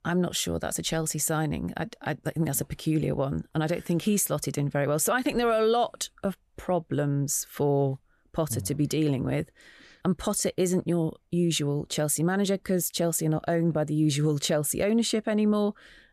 I'm not sure that's a Chelsea signing. I, I, I think that's a peculiar one, and I don't think he's slotted in very well. So I think there are a lot of problems for Potter mm-hmm. to be dealing with, and Potter isn't your usual Chelsea manager because Chelsea are not owned by the usual Chelsea ownership anymore,